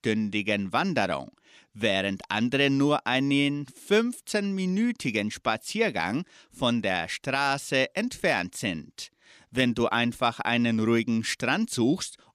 Wanderung, während andere nur einen 15-minütigen Spaziergang von der Straße entfernt sind. Wenn du einfach einen ruhigen Strand suchst,